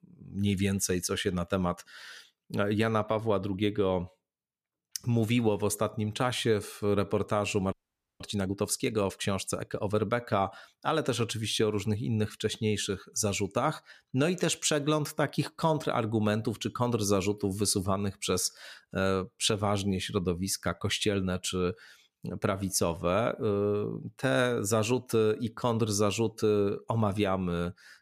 mniej więcej, co się na temat Jana Pawła II mówiło w ostatnim czasie w reportażu Marcina Gutowskiego w książce Eke Overbecka, ale też oczywiście o różnych innych wcześniejszych zarzutach. No i też przegląd takich kontrargumentów czy kontrzarzutów wysuwanych przez e, przeważnie środowiska kościelne czy prawicowe. E, te zarzuty i kontrzarzuty omawiamy